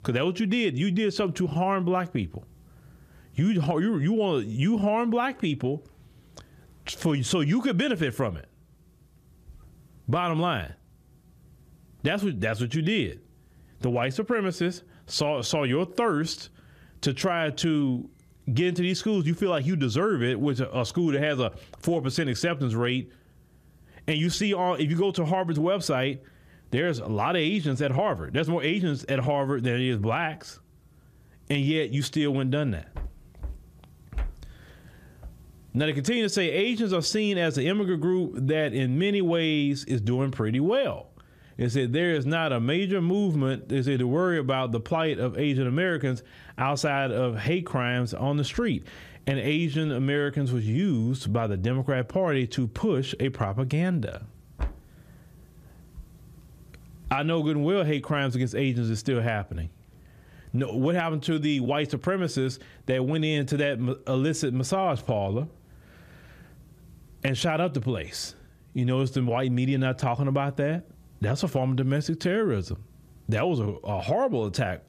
Cause that's what you did. You did something to harm black people. You you, you want you harm black people for so you could benefit from it. Bottom line, that's what that's what you did. The white supremacists saw saw your thirst to try to get into these schools. You feel like you deserve it, which a, a school that has a four percent acceptance rate. And you see, all if you go to Harvard's website. There's a lot of Asians at Harvard. There's more Asians at Harvard than there is blacks. And yet you still wouldn't done that. Now they continue to say Asians are seen as an immigrant group that in many ways is doing pretty well. It said there is not a major movement is to worry about the plight of Asian Americans outside of hate crimes on the street. And Asian Americans was used by the Democrat Party to push a propaganda. I know good and we'll hate crimes against Asians is still happening. No, what happened to the white supremacists that went into that illicit massage parlor and shot up the place? You notice the white media not talking about that? That's a form of domestic terrorism. That was a, a horrible attack